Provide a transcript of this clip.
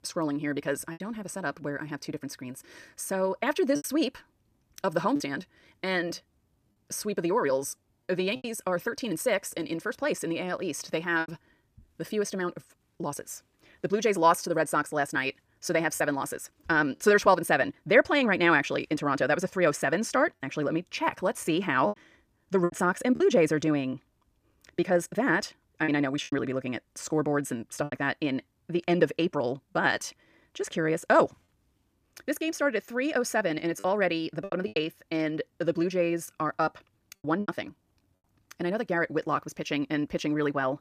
scrolling here because I don't have a setup where I have two different screens. So, after this sweep of the home and sweep of the Orioles, the Yankees are 13 and 6 and in first place in the AL East. They have the fewest amount of losses. The Blue Jays lost to the Red Sox last night, so they have 7 losses um so there's 12 and 7 they're playing right now actually in toronto that was a 307 start actually let me check let's see how the red sox and blue jays are doing because that i mean i know we shouldn't really be looking at scoreboards and stuff like that in the end of april but just curious oh this game started at 307 and it's already the bottom of the eighth and the blue jays are up one nothing. and i know that garrett whitlock was pitching and pitching really well